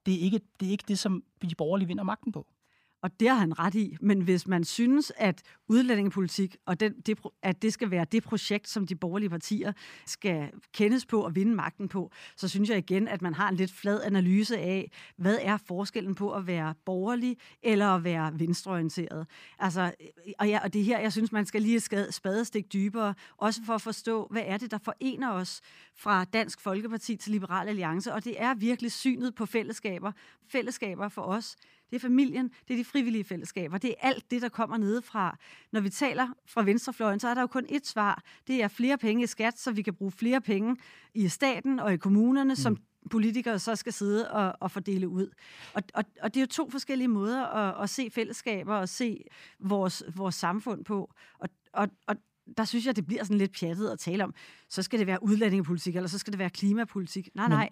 Det er ikke det, er ikke det som de borgerlige vinder magten på. Og det har han ret i. Men hvis man synes, at udlændingepolitik, og den, det, at det skal være det projekt, som de borgerlige partier skal kendes på og vinde magten på, så synes jeg igen, at man har en lidt flad analyse af, hvad er forskellen på at være borgerlig eller at være venstreorienteret. Altså, og, ja, og det er her, jeg synes, man skal lige skade spadestik dybere, også for at forstå, hvad er det, der forener os fra Dansk Folkeparti til Liberal Alliance. Og det er virkelig synet på fællesskaber, fællesskaber for os. Det er familien, det er de frivillige fællesskaber, det er alt det, der kommer nedefra. fra. Når vi taler fra venstrefløjen, så er der jo kun et svar, det er flere penge i skat, så vi kan bruge flere penge i staten og i kommunerne, mm. som politikere så skal sidde og, og fordele ud. Og, og, og det er jo to forskellige måder at, at se fællesskaber og at se vores, vores samfund på. Og, og, og der synes jeg, det bliver sådan lidt pjattet at tale om, så skal det være udlændingepolitik, eller så skal det være klimapolitik. Nej, mm. nej,